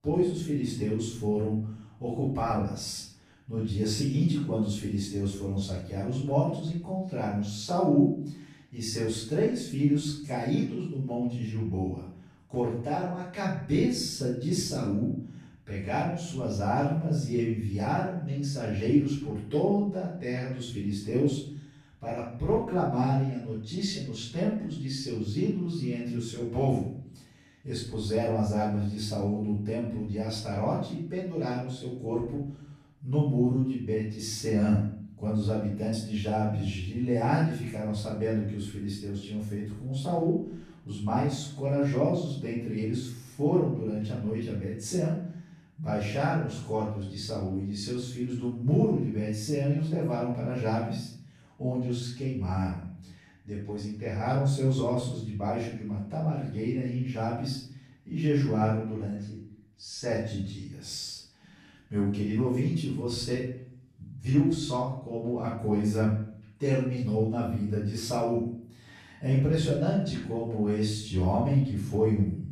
os filisteus foram ocupá-las. No dia seguinte, quando os filisteus foram saquear os mortos, encontraram Saul e seus três filhos caídos no monte Gilboa. Cortaram a cabeça de Saul, pegaram suas armas e enviaram mensageiros por toda a terra dos filisteus para proclamarem a notícia nos templos de seus ídolos e entre o seu povo. Expuseram as armas de Saul no templo de Astarote e penduraram seu corpo no muro de Betiseã. Quando os habitantes de Jabes e Gileade ficaram sabendo o que os filisteus tinham feito com Saúl, os mais corajosos dentre eles foram durante a noite a Betiseã, baixaram os corpos de Saul e de seus filhos do muro de Betsean e os levaram para Jabes, onde os queimaram. Depois enterraram seus ossos debaixo de uma tamargueira em Jabes e jejuaram durante sete dias. Meu querido ouvinte, você viu só como a coisa terminou na vida de Saul. É impressionante como este homem, que foi um